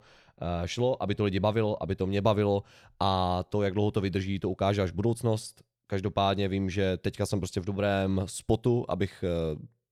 šlo, aby to lidi bavilo, aby to mě bavilo a to, jak dlouho to vydrží, to ukáže až budoucnost. Každopádně vím, že teďka jsem prostě v dobrém spotu, abych